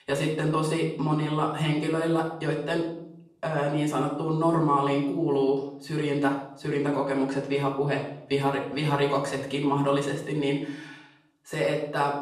Ja sitten tosi monilla henkilöillä, joiden niin sanottuun normaaliin kuuluu syrjintä, syrjintäkokemukset, vihapuhe, viha, viharikoksetkin mahdollisesti, niin se, että